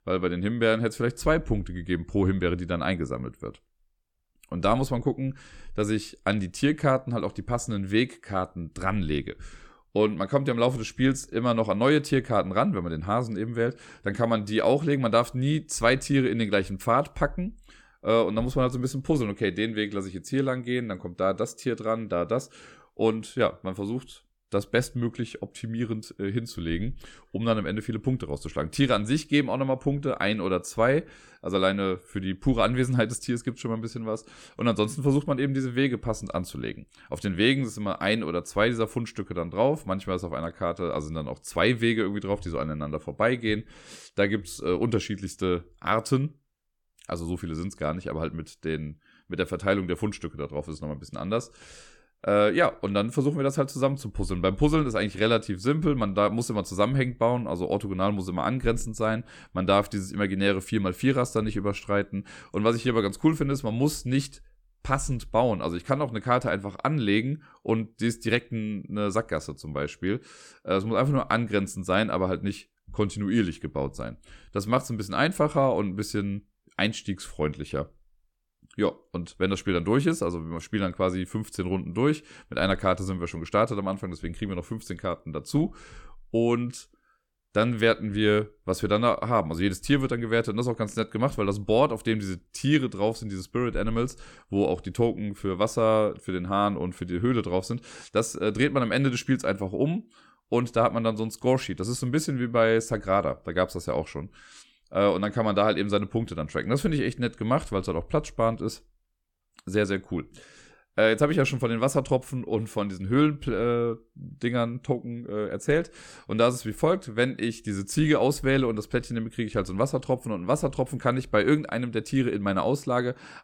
weil bei den Himbeeren hätte es vielleicht zwei Punkte gegeben pro Himbeere, die dann eingesammelt wird. Und da muss man gucken, dass ich an die Tierkarten halt auch die passenden Wegkarten dranlege. Und man kommt ja im Laufe des Spiels immer noch an neue Tierkarten ran, wenn man den Hasen eben wählt. Dann kann man die auch legen. Man darf nie zwei Tiere in den gleichen Pfad packen. Äh, und dann muss man halt so ein bisschen puzzeln. Okay, den Weg lasse ich jetzt hier lang gehen, dann kommt da das Tier dran, da das. Und ja, man versucht das bestmöglich optimierend äh, hinzulegen, um dann am Ende viele Punkte rauszuschlagen. Tiere an sich geben auch nochmal Punkte, ein oder zwei. Also alleine für die pure Anwesenheit des Tieres gibt es schon mal ein bisschen was. Und ansonsten versucht man eben diese Wege passend anzulegen. Auf den Wegen ist immer ein oder zwei dieser Fundstücke dann drauf. Manchmal ist auf einer Karte, also sind dann auch zwei Wege irgendwie drauf, die so aneinander vorbeigehen. Da gibt es äh, unterschiedlichste Arten. Also so viele sind es gar nicht, aber halt mit, den, mit der Verteilung der Fundstücke da drauf ist es nochmal ein bisschen anders. Ja, und dann versuchen wir das halt zusammen zu puzzeln. Beim Puzzeln ist eigentlich relativ simpel. Man da muss immer zusammenhängend bauen, also orthogonal muss immer angrenzend sein. Man darf dieses imaginäre 4x4 Raster nicht überstreiten. Und was ich hier aber ganz cool finde, ist, man muss nicht passend bauen. Also ich kann auch eine Karte einfach anlegen und die ist direkt eine Sackgasse zum Beispiel. Es muss einfach nur angrenzend sein, aber halt nicht kontinuierlich gebaut sein. Das macht es ein bisschen einfacher und ein bisschen einstiegsfreundlicher. Ja, und wenn das Spiel dann durch ist, also wir spielen dann quasi 15 Runden durch. Mit einer Karte sind wir schon gestartet am Anfang, deswegen kriegen wir noch 15 Karten dazu. Und dann werten wir, was wir dann da haben. Also jedes Tier wird dann gewertet und das ist auch ganz nett gemacht, weil das Board, auf dem diese Tiere drauf sind, diese Spirit Animals, wo auch die Token für Wasser, für den Hahn und für die Höhle drauf sind, das äh, dreht man am Ende des Spiels einfach um und da hat man dann so ein Sheet Das ist so ein bisschen wie bei Sagrada, da gab es das ja auch schon. Und dann kann man da halt eben seine Punkte dann tracken. Das finde ich echt nett gemacht, weil es halt auch platzsparend ist. Sehr, sehr cool. Jetzt habe ich ja schon von den Wassertropfen und von diesen Höhlen-Dingern-Token erzählt. Und da ist es wie folgt, wenn ich diese Ziege auswähle und das Plättchen nehme, kriege ich halt so einen Wassertropfen. Und einen Wassertropfen kann ich bei irgendeinem der Tiere in meiner Auslage